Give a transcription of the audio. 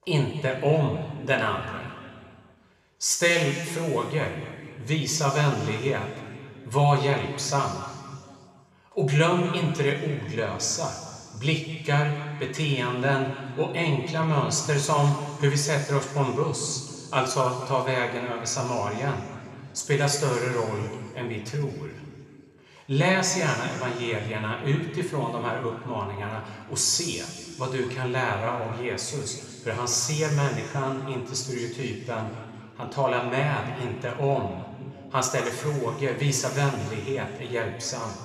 inte om, den andra. Ställ frågor, visa vänlighet, var hjälpsam. Och glöm inte det ordlösa, blickar, beteenden och enkla mönster som hur vi sätter oss på en buss, alltså tar vägen över Samarien spelar större roll än vi tror. Läs gärna evangelierna utifrån de här uppmaningarna och se vad du kan lära av Jesus. Hur han ser människan, inte stereotypen. Han talar med, inte om. Han ställer frågor, visar vänlighet, är hjälpsam.